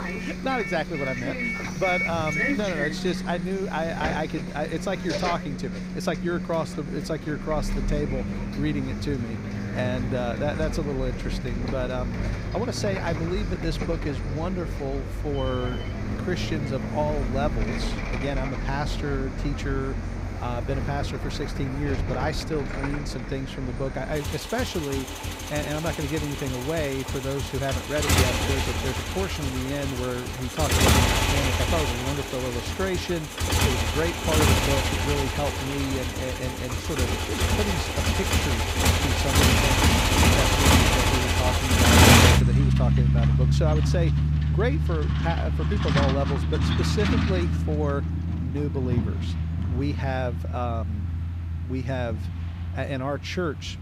Not exactly what I meant, but um, no, no, no. It's just I knew I I, I could. I, it's like you're talking to me. It's like you're across the. It's like you're across the table reading it to me, and uh, that that's a little interesting. But um, I want to say I believe that this book is wonderful for Christians of all levels. Again, I'm a pastor, teacher, uh, been a pastor for 16 years, but I still glean some things from the book, I, I especially and I'm not going to give anything away for those who haven't read it yet but there's a there's a portion in the end where he talks about the Titanic. I thought it was a wonderful illustration. It was a great part of the book. It really helped me and and and sort of just putting a picture to some of the things that we that we were talking about in the book or that he was talking about in the book. So I would say great for for people of all levels but specifically for new believers. We have um we have in our church